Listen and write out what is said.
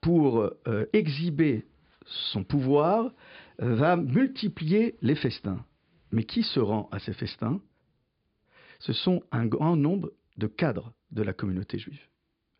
pour euh, exhiber son pouvoir, va multiplier les festins. Mais qui se rend à ces festins Ce sont un grand nombre de cadres de la communauté juive